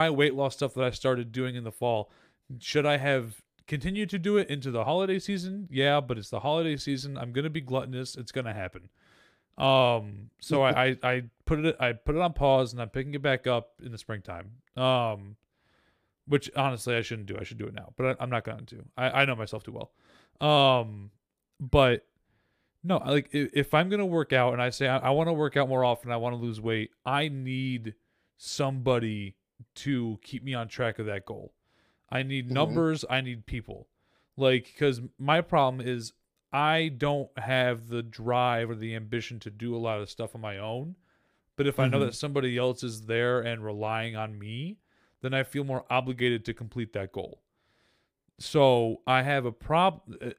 weight loss stuff that I started doing in the fall, should I have continue to do it into the holiday season yeah but it's the holiday season I'm gonna be gluttonous it's gonna happen um so I, I I put it I put it on pause and I'm picking it back up in the springtime um which honestly I shouldn't do I should do it now but I, I'm not gonna do I, I know myself too well um but no like if, if I'm gonna work out and I say I, I want to work out more often I want to lose weight I need somebody to keep me on track of that goal i need numbers mm-hmm. i need people like because my problem is i don't have the drive or the ambition to do a lot of stuff on my own but if mm-hmm. i know that somebody else is there and relying on me then i feel more obligated to complete that goal so i have a problem